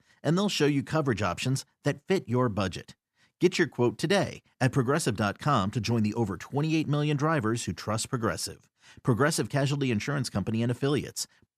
and they'll show you coverage options that fit your budget. Get your quote today at progressive.com to join the over 28 million drivers who trust Progressive. Progressive Casualty Insurance Company and Affiliates.